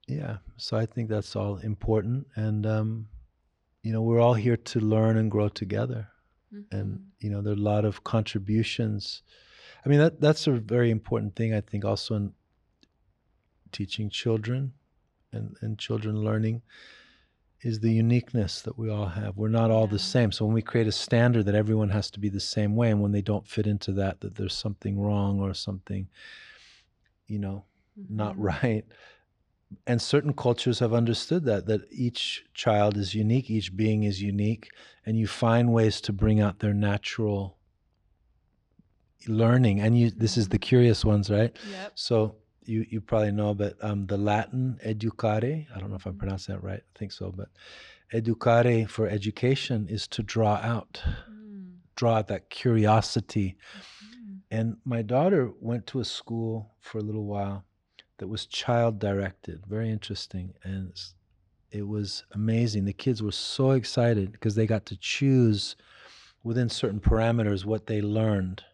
Yeah, so I think that's all important, and um, you know, we're all here to learn and grow together. Mm-hmm. And you know, there are a lot of contributions. I mean, that, that's a very important thing. I think also in teaching children, and and children learning is the uniqueness that we all have. We're not all yeah. the same. So when we create a standard that everyone has to be the same way and when they don't fit into that that there's something wrong or something you know, mm-hmm. not right. And certain cultures have understood that that each child is unique, each being is unique and you find ways to bring out their natural learning. And you this mm-hmm. is the curious ones, right? Yep. So you, you probably know, but um, the Latin educare. I don't know if I'm mm. pronouncing that right. I think so. But educare for education is to draw out, mm. draw out that curiosity. Mm. And my daughter went to a school for a little while that was child directed. Very interesting, and it was amazing. The kids were so excited because they got to choose within certain parameters what they learned.